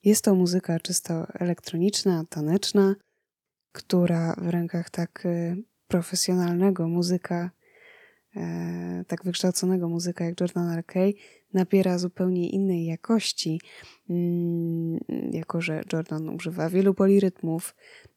Jest to muzyka czysto elektroniczna, taneczna, która w rękach tak profesjonalnego muzyka tak wykształconego muzyka jak Jordan Arkey. Napiera zupełnie innej jakości, mm, jako że Jordan używa wielu polirytmów,